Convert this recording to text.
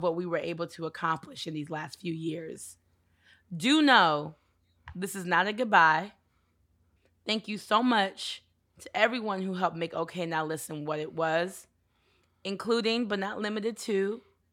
what we were able to accomplish in these last few years. Do know this is not a goodbye. Thank you so much to everyone who helped make OK Now Listen what it was, including, but not limited to,